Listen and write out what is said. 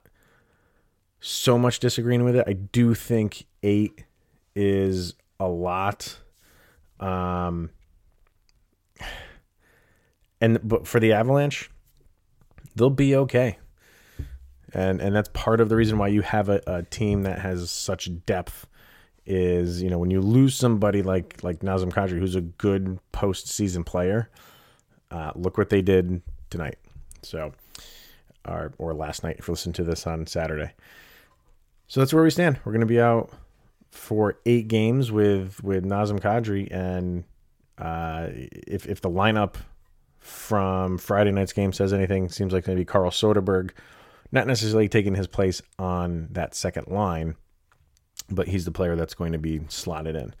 so much disagreeing with it. I do think eight is a lot. Um and but for the Avalanche, they'll be okay, and and that's part of the reason why you have a, a team that has such depth. Is you know when you lose somebody like like Nazem Kadri, who's a good postseason player, uh, look what they did tonight. So, our or last night if you listen to this on Saturday. So that's where we stand. We're going to be out for eight games with with Nazem Kadri, and uh, if if the lineup from Friday night's game says anything seems like maybe Carl Soderberg not necessarily taking his place on that second line but he's the player that's going to be slotted in